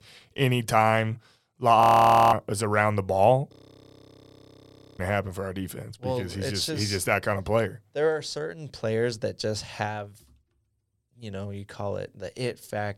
anytime La around, is around the ball going to happen for our defense because well, he's just, just he's just that kind of player there are certain players that just have you know you call it the it